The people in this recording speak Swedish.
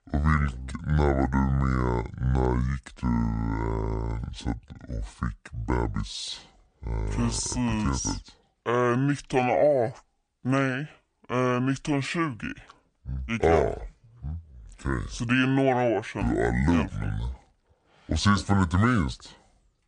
Och vilk, när var du med, när gick du eh, så att, och fick bebisepitetet? Eh, eh, 19 eh, 1920 mm. gick jag. Mm. Okay. Så det är några år sedan. Du var alumn. Och sist men inte minst?